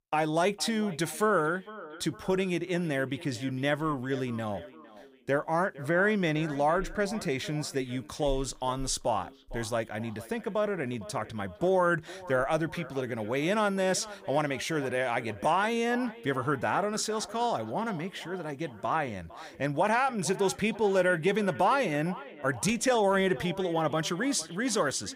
I like to defer to putting it in there because you never really know. There aren't very many large presentations that you close on the spot. There's like, I need to think about it. I need to talk to my board. There are other people that are going to weigh in on this. I want to make sure that I get buy in. Have you ever heard that on a sales call? I want to make sure that I get buy in. And what happens if those people that are giving the buy in are detail oriented people that want a bunch of resources